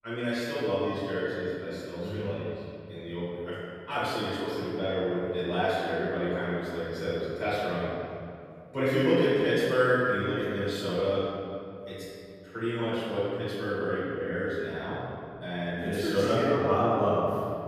I mean, I still love these jerseys, but I still feel mm-hmm. like, in the over, I've, obviously, you're supposed to do better what you did last year. Everybody kind of was like I said, it was a test run. But if you look at Pittsburgh and you look at Minnesota, it's pretty much what Pittsburgh already wears now. And Minnesota is getting a lot of love.